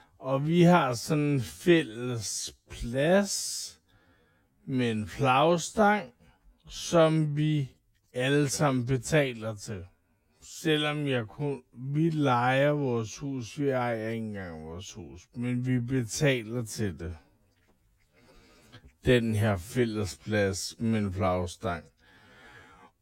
Og vi har sådan en fælles plads med en flagstang, som vi alle sammen betaler til. Selvom jeg kun, vi leger vores hus, vi ejer ikke engang vores hus, men vi betaler til det. Den her fælles plads med en flagstang.